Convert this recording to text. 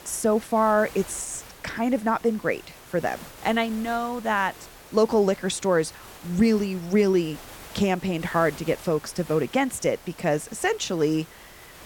so far it's kind of not been great for them and i know that local liquor stores really really campaigned hard to get folks to vote against it because essentially